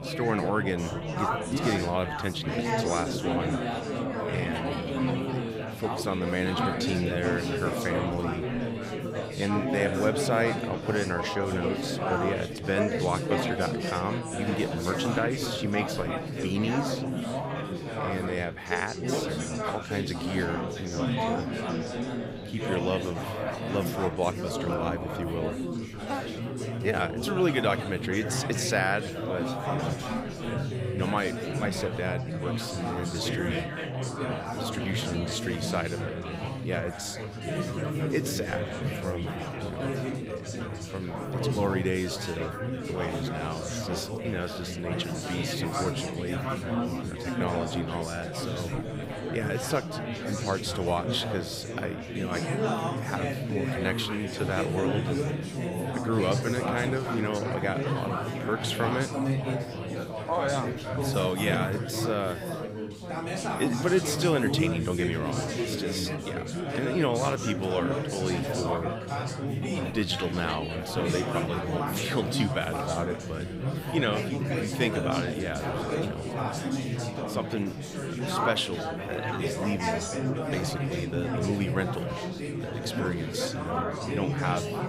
store in Oregon gets it's getting a lot of attention because it's the last one, and uh, the focus on the management team there and her family. And they have a website. I'll put it in our show notes. But yeah, it's bendblockbuster.com. You can get merchandise. She makes like beanies. And they have hats and all kinds of gear, you know, to keep your love of love for Blockbuster alive, if you will. Yeah, it's a really good documentary. It's it's sad, but you know, you know, my my stepdad works in the industry, uh, distribution industry side of it, and yeah, it's it's sad from you know it, you know from its glory days to the way it is now it's just you know it's just the nature of the beast unfortunately you know technology and all that so yeah it sucked in parts to watch cuz i you know i have more connection to that world and i grew up in it kind of you know i got a lot of the perks from it oh yeah so yeah it's uh it, but it's still entertaining don't get me wrong it's just yeah and you know, a lot of people are totally for digital now, and so they probably won't feel too bad about it. But you know, if you if you think about it, yeah, there's you know something special is leaving. Basically, the the movie rental experience. You know, we don't have